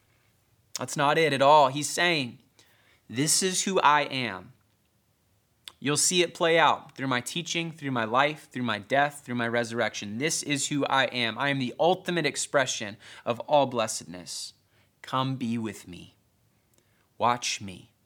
That's not it at all. He's saying, This is who I am. You'll see it play out through my teaching, through my life, through my death, through my resurrection. This is who I am. I am the ultimate expression of all blessedness. Come be with me. Watch me.